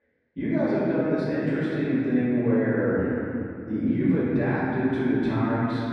You guys have done this interesting thing where you've adapted to the times,